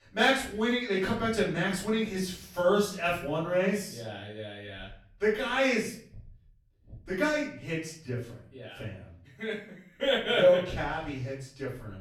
Max winning they cut back to Max winning his first F1 race. Yeah, yeah, yeah. The guy is. The guy hits different yeah. fam. no cap, he hits